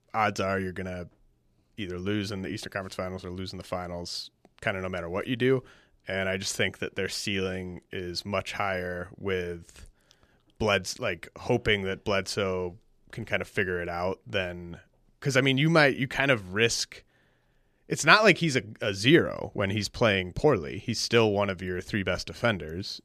odds are you're gonna either lose in the Eastern Conference Finals or lose in the Finals. Kind of, no matter what you do, and I just think that their ceiling is much higher with. Bled's, like hoping that bledsoe can kind of figure it out then because i mean you might you kind of risk it's not like he's a, a zero when he's playing poorly he's still one of your three best defenders